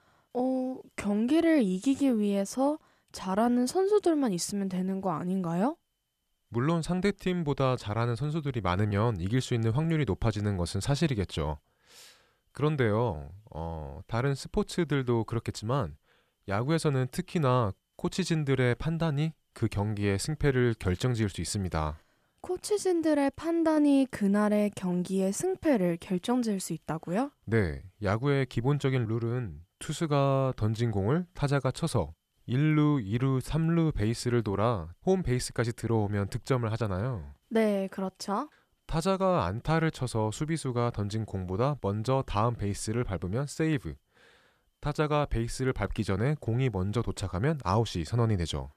어 경기를 이기기 위해서 잘하는 선수들만 있으면 되는 거 아닌가요? 물론 상대 팀보다 잘하는 선수들이 많으면 이길 수 있는 확률이 높아지는 것은 사실이겠죠. 그런데요, 어, 다른 스포츠들도 그렇겠지만. 야구에서는 특히나 코치진들의 판단이 그 경기의 승패를 결정지을 수 있습니다. 코치진들의 판단이 그날의 경기의 승패를 결정지을 수 있다고요? 네. 야구의 기본적인 룰은 투수가 던진 공을 타자가 쳐서 1루, 2루, 3루 베이스를 돌아 홈 베이스까지 들어오면 득점을 하잖아요. 네, 그렇죠. 타자가 안타를 쳐서 수비수가 던진 공보다 먼저 다음 베이스를 밟으면 세이브 타자가 베이스를 밟기 전에 공이 먼저 도착하면 아웃이 선언이 되죠.